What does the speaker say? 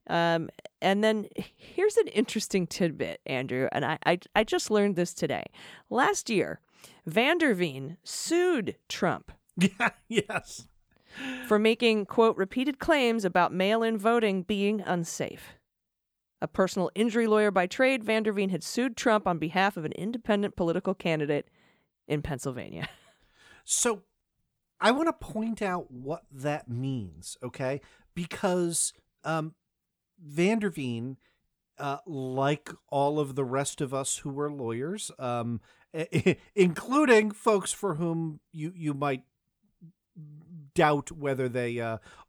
Um, and then here's an interesting tidbit, Andrew, and I I, I just learned this today. Last year, Vanderveen sued Trump, yes, for making quote repeated claims about mail-in voting being unsafe. A personal injury lawyer by trade, Vanderveen had sued Trump on behalf of an independent political candidate in Pennsylvania. So, I want to point out what that means, okay? Because um, Vanderveen, uh, like all of the rest of us who were lawyers, um, including folks for whom you you might doubt whether they uh,